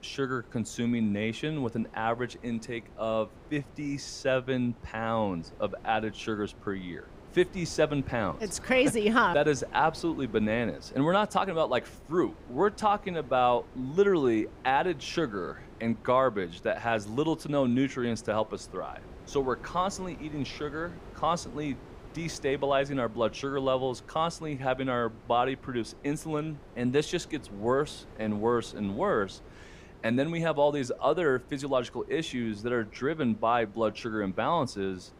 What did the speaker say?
sugar consuming nation with an average intake of 57 pounds of added sugars per year. 57 pounds. It's crazy, huh? that is absolutely bananas. And we're not talking about like fruit. We're talking about literally added sugar and garbage that has little to no nutrients to help us thrive. So we're constantly eating sugar, constantly destabilizing our blood sugar levels, constantly having our body produce insulin. And this just gets worse and worse and worse. And then we have all these other physiological issues that are driven by blood sugar imbalances.